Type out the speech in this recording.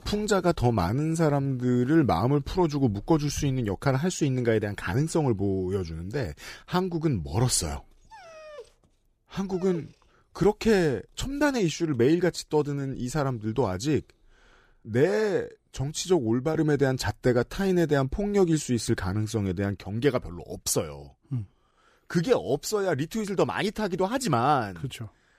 풍자가 더 많은 사람들을 마음을 풀어주고 묶어줄 수 있는 역할을 할수 있는가에 대한 가능성을 보여주는데, 한국은 멀었어요. 한국은 그렇게 첨단의 이슈를 매일같이 떠드는 이 사람들도 아직 내 정치적 올바름에 대한 잣대가 타인에 대한 폭력일 수 있을 가능성에 대한 경계가 별로 없어요. 음. 그게 없어야 리트윗을 더 많이 타기도 하지만, 그렇죠.